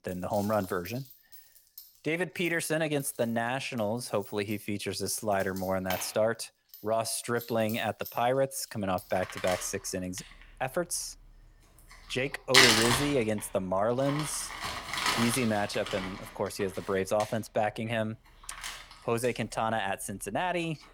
than the home run version. David Peterson against the Nationals. Hopefully, he features a slider more in that start. Ross Stripling at the Pirates coming off back to back six innings efforts. Jake Odorizzi against the Marlins. Easy matchup. And of course, he has the Braves offense backing him. Jose Quintana at Cincinnati,